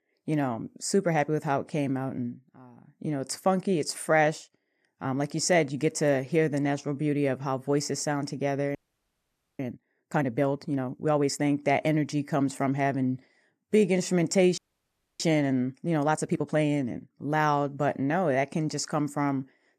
you know, I'm super happy with how it came out and, uh, you know, it's funky, it's fresh. Um, like you said, you get to hear the natural beauty of how voices sound together and kind of build, you know, we always think that energy comes from having big instrumentation and, you know, lots of people playing and Loud, but no, that can just come from